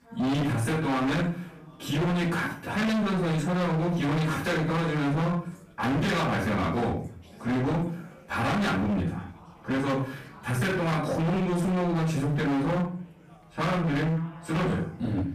이 닷새 동안에 기온이 갑 한랭 전선이 찾아오고 기온이 갑자기 떨어지면서 안개가 발생하고 그리고 바람이 안 붑니다 그래서 닷새 동안 고농도 스모그가 지속되면서 사람들이 쓰러져요. 음.